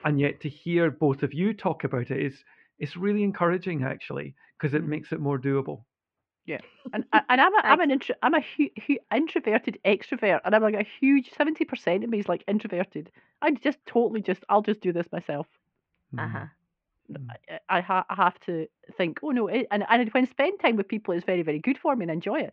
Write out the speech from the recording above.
and yet to hear both of you talk about it is, it's really encouraging, actually, because it mm-hmm. makes it more doable. Yeah. And, and i'm a, I'm an intro, I'm a hu, hu, introverted extrovert and i'm like a huge 70% of me is like introverted i just totally just i'll just do this myself mm-hmm. uh-huh I, I, ha, I have to think oh no it, and, and when I spend time with people is very very good for me and I enjoy